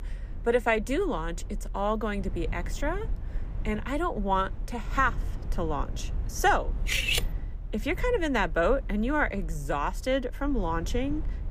But if I do launch, it's all going to be extra and I don't want to have to launch. So, if you're kind of in that boat and you are exhausted from launching